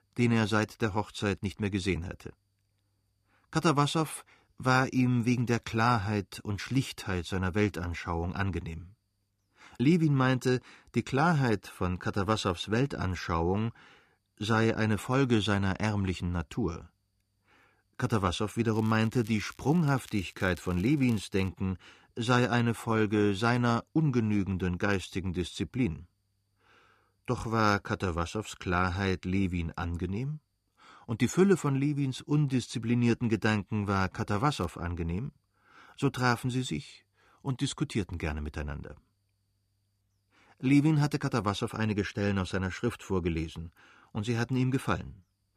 den er seit der Hochzeit nicht mehr gesehen hatte. Katawasow war ihm wegen der Klarheit und Schlichtheit seiner Weltanschauung angenehm. Levin meinte, die Klarheit von Katawasows Weltanschauung sei eine Folge seiner ärmlichen Natur. Katawasow wiederum meinte, die Sprunghaftigkeit von Lewins Denken sei eine Folge seiner ungenügenden geistigen Disziplin. Doch war Katawasows Klarheit Lewin angenehm und die Fülle von Lewins undisziplinierten Gedanken war Katawasow angenehm, so trafen sie sich und diskutierten gerne miteinander. Lewin hatte Katawasow einige Stellen aus seiner Schrift vorgelesen und sie hatten ihm gefallen.